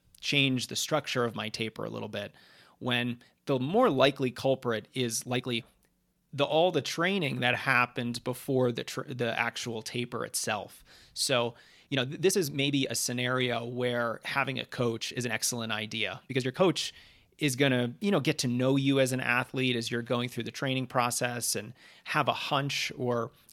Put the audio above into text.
change the structure of my taper a little bit, when the more likely culprit is likely the, all the training that happened before the, tr- the actual taper itself. So, you know, th- this is maybe a scenario where having a coach is an excellent idea because your coach is going to, you know, get to know you as an athlete, as you're going through the training process and have a hunch or,